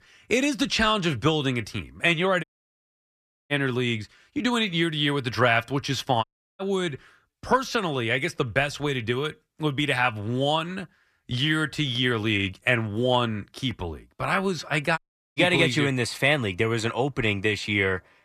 It is the challenge of building a team, and you're right. standard leagues, you're doing it year to year with the draft, which is fun. I would personally, I guess, the best way to do it would be to have one year to year league and one keeper league. But I was, I got got to get you in this fan league. There was an opening this year.